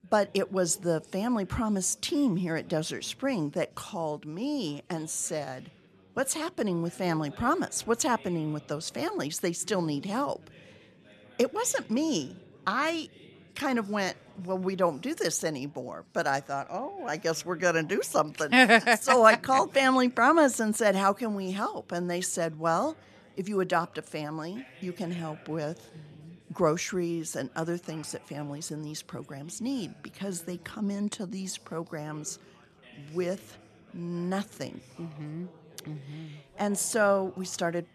but it was the family promise team here at desert spring that called me and said what's happening with family promise what's happening with those families they still need help it wasn't me i Kind of went, well, we don't do this anymore. But I thought, oh, I guess we're going to do something. so I called Family Promise and said, how can we help? And they said, well, if you adopt a family, you can help with mm-hmm. groceries and other things that families in these programs need because they come into these programs with nothing. Mm-hmm. Mm-hmm. And so we started.